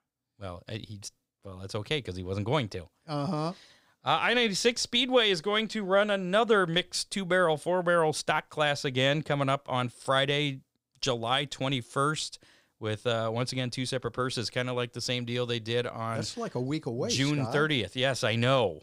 Well, he's well, it's okay because he wasn't going to. Uh huh. I ninety six Speedway is going to run another mixed two barrel four barrel stock class again coming up on Friday, July twenty first, with uh, once again two separate purses, kind of like the same deal they did on. That's like a week away, June thirtieth. Yes, I know.